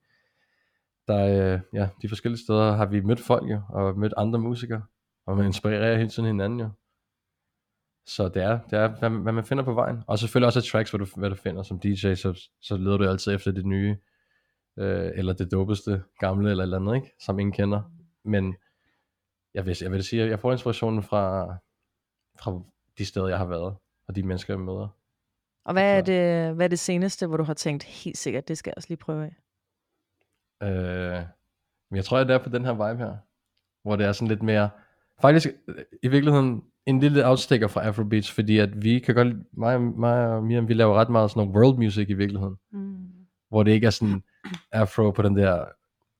Der, uh, ja, de forskellige steder har vi mødt folk jo og mødt andre musikere og man inspirerer hele tiden hinanden jo. Så det er, det er, hvad man finder på vejen. Og selvfølgelig også tracks, hvor du, hvad du finder som DJ, så, så leder du altid efter det nye uh, eller det dobbeste gamle eller, eller andet ikke? Som ingen kender. Men, jeg vil, jeg vil sige at jeg får inspirationen fra fra de steder, jeg har været, og de mennesker, jeg møder. Og hvad er det, hvad er det seneste, hvor du har tænkt, helt sikkert, det skal jeg også lige prøve af? Øh, men jeg tror, at det er på den her vibe her, hvor det er sådan lidt mere. faktisk i virkeligheden en lille afstikker fra Afrobeats, fordi at vi kan godt lide, mig, mig og Miriam, vi laver ret meget sådan noget world music i virkeligheden, mm. hvor det ikke er sådan afro på den der